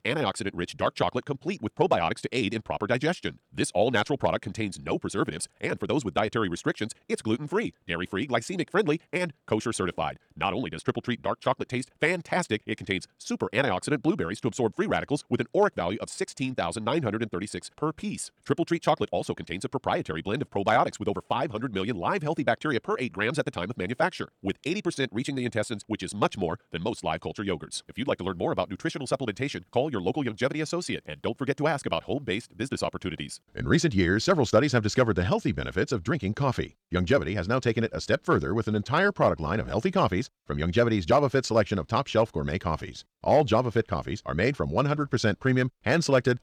antioxidant rich, dark chocolate complete with probiotics to aid in proper digestion. This all natural product contains no preservatives, and for those with dietary restrictions, it's gluten free, dairy free, glycemic friendly, and kosher certified. Not only does Triple Treat dark chocolate taste fantastic, it contains super antioxidant blueberries to absorb free radicals with an auric value of 16,936 per piece. Triple Treat chocolate also contains a proprietary blend of probiotics with over 500 million live healthy bacteria per 8 grams at the time of manufacture. With 80% reaching the intestines, which is much more than most live culture yogurts. If you'd like to learn more about nutritional supplementation, call your local longevity associate and don't forget to ask about home based business opportunities. In recent years, several studies have discovered the healthy benefits of drinking coffee. Longevity has now taken it a step further with an entire product line of healthy coffees from Longevity's JavaFit selection of top shelf gourmet coffees. All JavaFit coffees are made from 100% premium, hand-selected